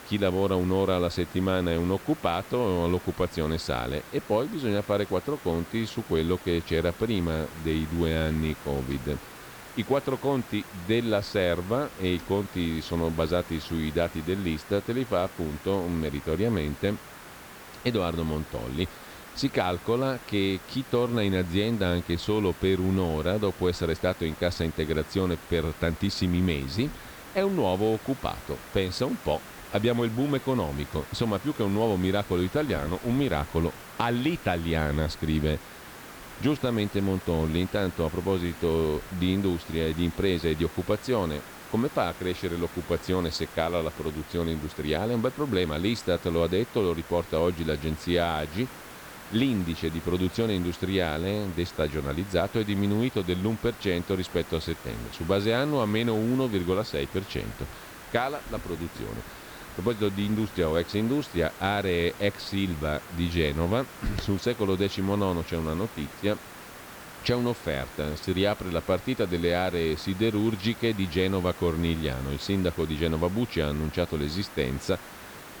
chi lavora un'ora alla settimana è un occupato, l'occupazione sale. E poi bisogna fare quattro conti su quello che c'era prima dei due anni Covid. I quattro conti della serva, e i conti sono basati sui dati dell'ISTA, te li fa appunto meritoriamente Edoardo Montolli. Si calcola che chi torna in azienda anche solo per un'ora, dopo essere stato in cassa integrazione per tantissimi mesi, è un nuovo occupato, pensa un po', abbiamo il boom economico, insomma più che un nuovo miracolo italiano, un miracolo all'italiana, scrive giustamente Montolli. Intanto a proposito di industria, e di imprese e di occupazione, come fa a crescere l'occupazione se cala la produzione industriale? È un bel problema, l'Istat lo ha detto, lo riporta oggi l'agenzia Agi. L'indice di produzione industriale destagionalizzato è diminuito dell'1% rispetto a settembre, su base anno a meno 1,6%. Cala la produzione. A proposito di industria o ex industria, aree ex silva di Genova, sul secolo XIX c'è una notizia, c'è un'offerta, si riapre la partita delle aree siderurgiche di Genova-Cornigliano. Il sindaco di Genova, Bucci, ha annunciato l'esistenza